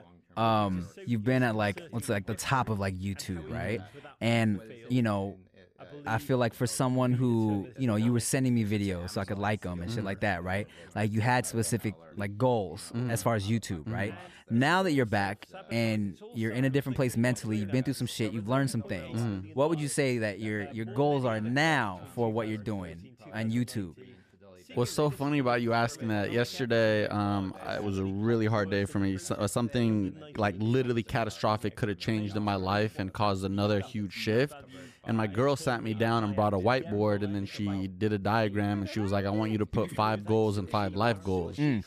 um, you've been at like, let's say like the top of like YouTube, mm-hmm. right? And you know, I feel like for someone who you know you were sending me videos so I could like them and mm-hmm. shit like that, right? Like you had specific like goals mm-hmm. as far as YouTube, mm-hmm. right? Now that you're back and you're in a different place mentally, you've been through some shit, you've learned some things. Mm-hmm. What would you say that your your goals are now for what you're doing? and youtube what's so funny about you asking that yesterday um, it was a really hard day for me so, something like literally catastrophic could have changed in my life and caused another huge shift and my girl sat me down and brought a whiteboard and then she did a diagram and she was like i want you to put five goals and five life goals mm.